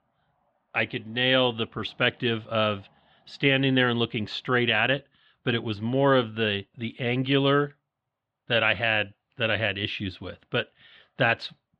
I could nail the perspective of standing there and looking straight at it, but it was more of the, the angular that I had that I had issues with, but that's